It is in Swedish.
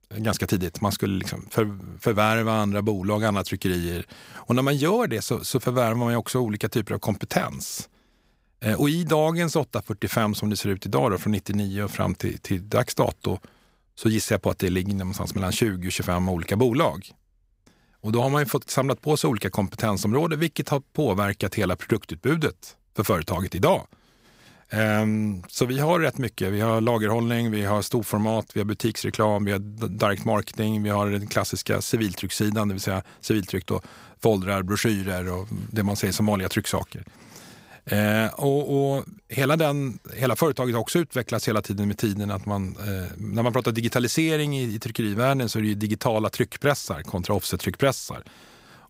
ganska tidigt. Man skulle liksom för, förvärva andra bolag, andra tryckerier. Och när man gör det så, så förvärvar man ju också olika typer av kompetens. Eh, och i dagens 845 som det ser ut idag då från 99 och fram till, till dags dato så gissar jag på att det ligger någonstans mellan 20-25 olika bolag. Och då har man ju fått samlat på sig olika kompetensområden vilket har påverkat hela produktutbudet för företaget idag. Så vi har rätt mycket, vi har lagerhållning, vi har storformat, vi har butiksreklam, vi har direct marketing, vi har den klassiska civiltryckssidan, det vill säga civiltryck då foldrar, broschyrer och det man säger som vanliga trycksaker. Eh, och, och hela, den, hela företaget har också utvecklats hela tiden med tiden. Att man, eh, när man pratar digitalisering i, i tryckerivärlden så är det ju digitala tryckpressar kontra offsettryckpressar.